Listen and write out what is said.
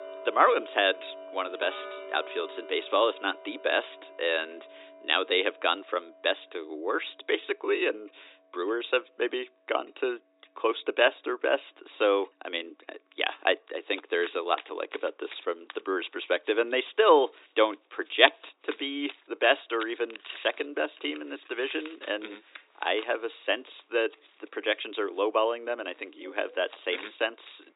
the Marlins had one of the best outfields in baseball if not the best and now they have gone from best to worst basically and Brewers have maybe gone to close to best or best so i mean yeah i i think there's a lot to like about this from the Brewers perspective and they still don't project to be the best or even second best team in this division and mm-hmm. I have a sense that the projections are lowballing them, and I think you have that same mm-hmm. sense.